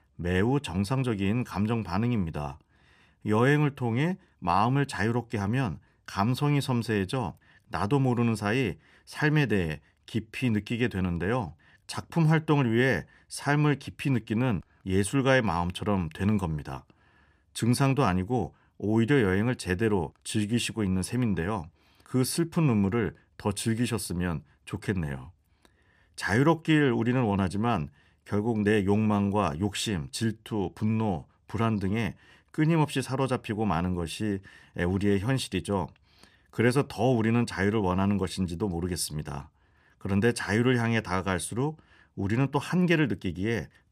매우 정상적인 감정 반응입니다. 여행을 통해 마음을 자유롭게 하면 감성이 섬세해져 나도 모르는 사이 삶에 대해 깊이 느끼게 되는데요. 작품 활동을 위해 삶을 깊이 느끼는 예술가의 마음처럼 되는 겁니다. 증상도 아니고 오히려 여행을 제대로 즐기시고 있는 셈인데요. 그 슬픈 눈물을 더 즐기셨으면 좋겠네요. 자유롭길 우리는 원하지만 결국 내 욕망과 욕심, 질투, 분노, 불안 등의 끊임없이 사로잡히고 많은 것이 우리의 현실이죠. 그래서 더 우리는 자유를 원하는 것인지도 모르겠습니다. 그런데 자유를 향해 다가갈수록 우리는 또 한계를 느끼기에